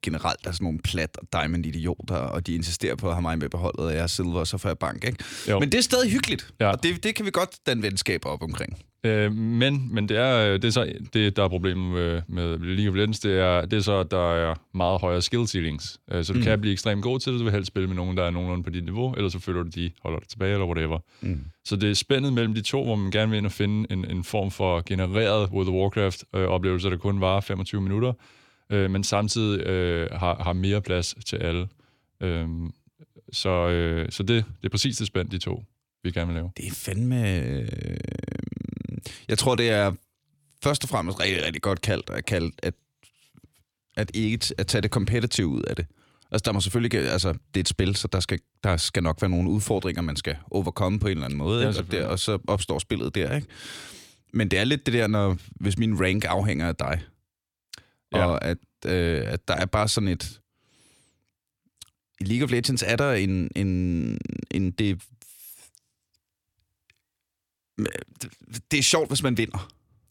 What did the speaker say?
generelt er sådan nogle plat og diamond-idioter, og de insisterer på at have mig med på og jeg sidder silver, og så får jeg bank, ikke? Jo. Men det er stadig hyggeligt, ja. og det, det kan vi godt danne venskaber op omkring. Uh, men, men det, er, det er så det, der er problemet med, med League of Legends, det er, det er så, der er meget højere skill ceilings uh, Så mm-hmm. du kan blive ekstremt god til det, du vil helst spille med nogen, der er nogenlunde på dit niveau, eller så føler du, at de holder dig tilbage, eller whatever. Mm-hmm. Så det er spændende mellem de to, hvor man gerne vil ind og finde en, en form for genereret World of warcraft uh, oplevelse der kun varer 25 minutter, uh, men samtidig uh, har, har mere plads til alle. Uh, så uh, så det, det er præcis det spændt de to, vi gerne vil lave. Det er fandme jeg tror, det er først og fremmest rigtig, rigtig godt kaldt, at, kaldt at, ikke at tage det kompetitivt ud af det. Altså, der må selvfølgelig, altså, det er et spil, så der skal, der skal nok være nogle udfordringer, man skal overkomme på en eller anden måde, ja, og, det, og, så opstår spillet der. Ikke? Men det er lidt det der, når, hvis min rank afhænger af dig, ja. og at, øh, at, der er bare sådan et... I League of Legends er der en... en, en det, det er sjovt, hvis man vinder.